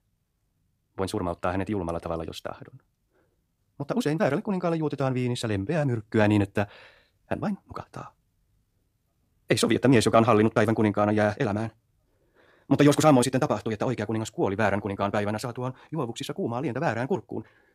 Voin surmauttaa hänet julmalla tavalla, jos tahdon. Mutta usein väärälle kuninkaalle juotetaan viinissä lempeää myrkkyä niin, että hän vain nukahtaa. Ei sovi, että mies, joka on hallinnut päivän kuninkaana, jää elämään. Mutta joskus ammoin sitten tapahtui, että oikea kuningas kuoli väärän kuninkaan päivänä saatuaan juovuksissa kuumaa lientä väärään kurkkuun.